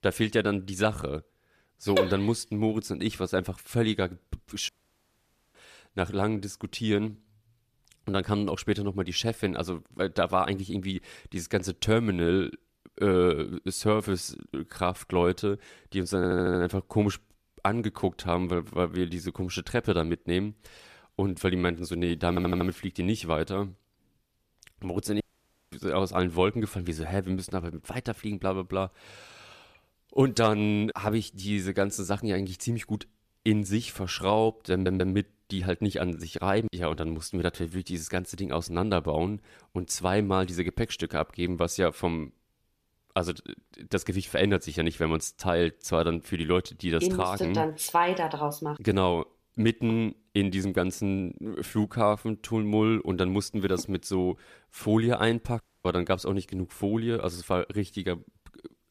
Da fehlt ja dann die Sache. So, und dann mussten Moritz und ich, was einfach völliger Schwachsinn nach langem diskutieren. Und dann kam auch später nochmal die Chefin, also da war eigentlich irgendwie dieses ganze Terminal. Service-Kraft-Leute, die uns dann einfach komisch angeguckt haben, weil, weil wir diese komische Treppe da mitnehmen und weil die meinten so, nee, damit fliegt ihr nicht weiter. Wo ist so aus allen Wolken gefallen, wie so, hä, wir müssen aber weiterfliegen, bla bla bla. Und dann habe ich diese ganzen Sachen ja eigentlich ziemlich gut in sich verschraubt, damit die halt nicht an sich reiben. Ja, und dann mussten wir natürlich dieses ganze Ding auseinanderbauen und zweimal diese Gepäckstücke abgeben, was ja vom also das Gewicht verändert sich ja nicht, wenn man es teilt. Zwar dann für die Leute, die ihr das müsstet tragen. Und dann zwei da draus machen. Genau, mitten in diesem ganzen flughafen Tumull Und dann mussten wir das mit so Folie einpacken, aber dann gab es auch nicht genug Folie. Also es war richtiger,